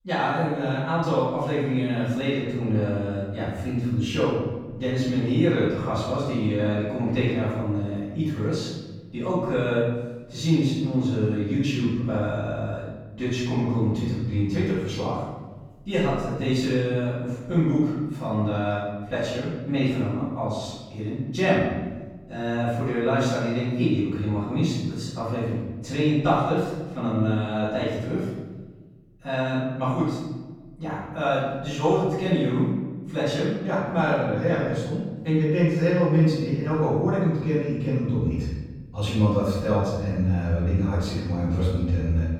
Ja, een aantal afleveringen geleden, toen uh, ja, vriend van de show Dennis Menheer te gast was. Die, uh, die comic-tekenaar van uh, e Die ook uh, te zien is in onze YouTube-Dutch uh, Comic-Con 2023-verslag. Die Had deze of een boek van de Fletcher meegenomen als Hidden Jam uh, voor de luisteraar die denkt: Hey, die heb ik helemaal gemist. Dat is aflevering 82 van een uh, tijdje terug. Uh, maar goed, ja, uh, dus je hoort het te kennen, Jeroen Fletcher. Ja, maar heel erg stom. ik denk dat heel hele hoop mensen, en ook al hoorde ik hem te kennen, ik ken hem toch niet als iemand wat vertelt en uh, dingen hartstikke mooi. Want het was niet een uh,